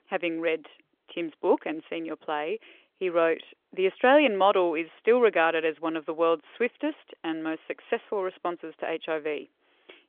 having read Tim's book and senior play, he wrote, The Australian model is still regarded as one of the world's swiftest and most successful responses to HIV.